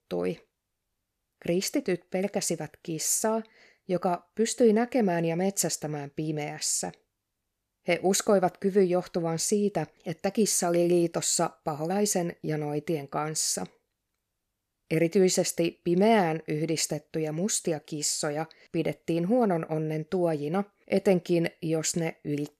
Kristityt pelkäsivät kissaa, joka pystyi näkemään ja metsästämään pimeässä. He uskoivat kyvyn johtuvan siitä, että kissa oli liitossa paholaisen ja noitien kanssa. Erityisesti pimeään yhdistettyjä mustia kissoja pidettiin huonon onnen tuojina, etenkin jos ne